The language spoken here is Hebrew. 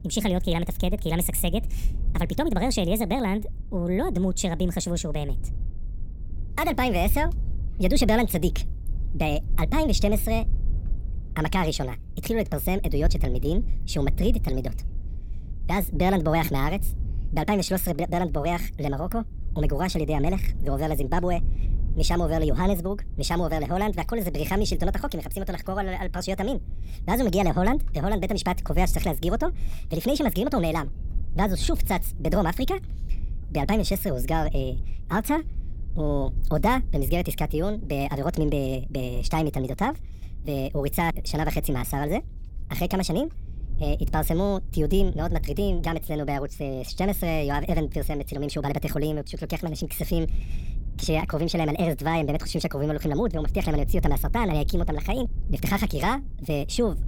המשיכה להיות קהילה מתפקדת, קהילה משגשגת, אבל פתאום התברר שאליעזר ברלנד הוא לא הדמות שרבים חשבו שהוא באמת. עד 2010, ידעו שברלנד צדיק. ב-2012, המכה הראשונה, התחילו להתפרסם עדויות של תלמידים שהוא מטריד תלמידות. ואז ברלנד בורח מהארץ. ב-2013 ברלנד בורח למרוקו, הוא מגורש על ידי המלך, והוא עובר לזימבבואה, משם הוא עובר ליוהנסבורג. משם הוא עובר להולנד, והכל איזה בריחה משלטונות החוק, כי מחפשים אותו לחקור על, על פרשיות המין. ואז הוא מגיע להולנד, והולנד בית המשפט קובע שצריך להסגיר אותו, ולפני שמסגירים אותו הוא נעלם. ואז הוא שוב צץ בדרום אפריקה. ב-2016 הוא הוסגר אה, ארצה, הוא הודה במסגרת עסקת טיעון בעבירות מין בשתיים ב- ב- מתלמידותיו, והוא ריצה שנה וחצי מאסר על זה. אחרי כמה שנים התפרסמו תיעודים מאוד מטרידים, גם אצלנו בערוץ 12, יואב אבן פרסם צילומים שהוא בא לבתי חולים, הוא פשוט לוקח מאנשים כספים, כשהקרובים שלהם על ארז דוואי, הם באמת חושבים שהקרובים הולכים למות, והוא מבטיח להם אני אוציא אותם מהסרטן, אני אקים אותם לחיים. נפתחה חקירה, ושוב